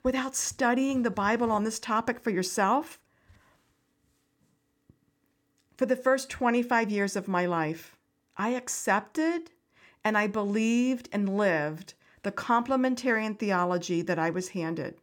without studying the Bible on this topic for yourself? For the first 25 years of my life, I accepted and I believed and lived the complementarian theology that I was handed